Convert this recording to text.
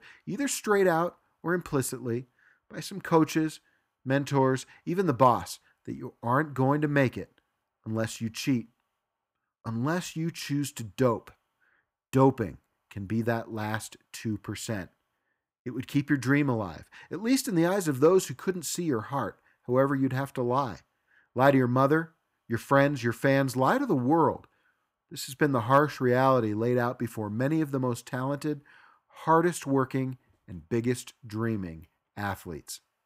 either straight out or implicitly, by some coaches, mentors, even the boss, that you aren't going to make it unless you cheat. Unless you choose to dope, doping can be that last 2%. It would keep your dream alive, at least in the eyes of those who couldn't see your heart. However, you'd have to lie. Lie to your mother, your friends, your fans, lie to the world. This has been the harsh reality laid out before many of the most talented, hardest working, and biggest dreaming athletes.